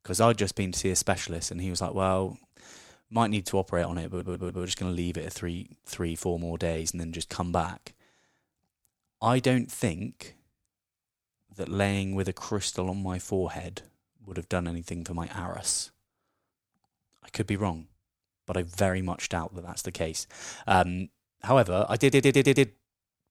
i'd just been to see a specialist and he was like well might need to operate on it but we're just going to leave it at three three four more days and then just come back i don't think that laying with a crystal on my forehead would have done anything for my arras i could be wrong but i very much doubt that that's the case um, however i did